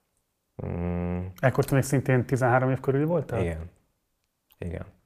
Mm. Ekkor még szintén 13 év körül voltál? Igen. Igen.